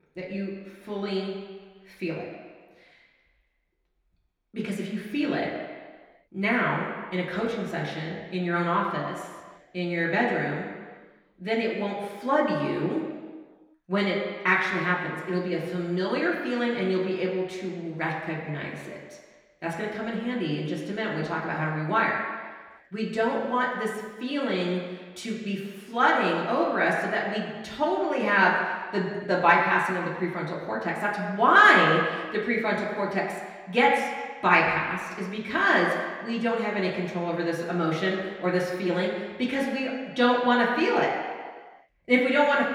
that you fully feel it. Because if you feel it now in a coaching session in your own office, in your bedroom then it won't flood you when it actually happens it'll be a familiar feeling and you'll be able to recognize it that's going to come in handy in just a minute when we talk about how to rewire we don't want this feeling to be flooding over us so that we totally have the the bypassing of the prefrontal cortex that's why the prefrontal cortex gets bypassed is because we don't have any control over this emotion or this feeling because we don't want to feel it if we don't want to